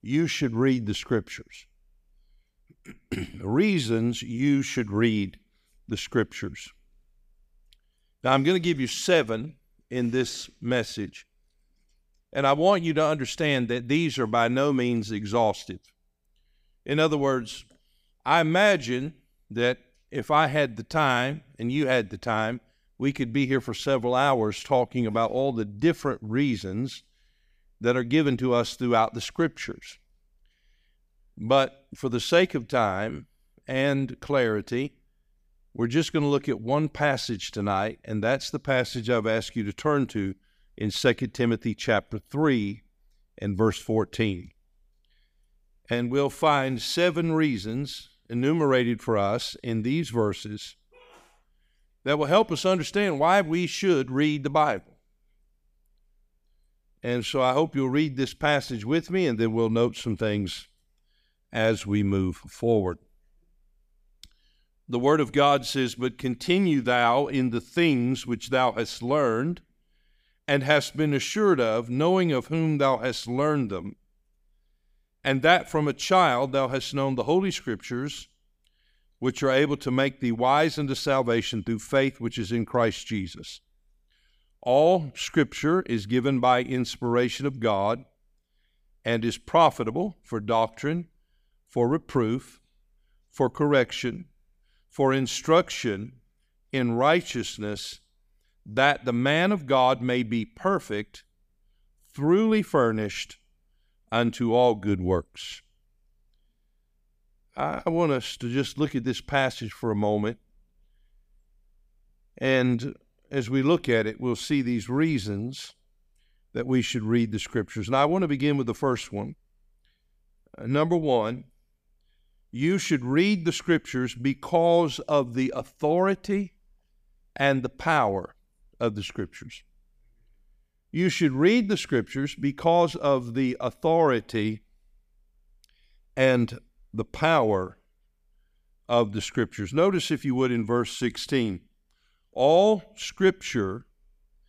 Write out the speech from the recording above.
you should read the scriptures. The reasons you should read the scriptures. Now, I'm going to give you seven in this message, and I want you to understand that these are by no means exhaustive. In other words, I imagine that if I had the time and you had the time, we could be here for several hours talking about all the different reasons that are given to us throughout the scriptures. But for the sake of time and clarity we're just going to look at one passage tonight and that's the passage I've asked you to turn to in 2 Timothy chapter 3 and verse 14 and we'll find seven reasons enumerated for us in these verses that will help us understand why we should read the Bible and so I hope you'll read this passage with me and then we'll note some things As we move forward, the Word of God says, But continue thou in the things which thou hast learned and hast been assured of, knowing of whom thou hast learned them, and that from a child thou hast known the Holy Scriptures, which are able to make thee wise unto salvation through faith which is in Christ Jesus. All Scripture is given by inspiration of God and is profitable for doctrine. For reproof, for correction, for instruction in righteousness, that the man of God may be perfect, truly furnished unto all good works. I want us to just look at this passage for a moment. And as we look at it, we'll see these reasons that we should read the scriptures. And I want to begin with the first one. Number one. You should read the scriptures because of the authority and the power of the scriptures. You should read the scriptures because of the authority and the power of the scriptures. Notice, if you would, in verse 16 All scripture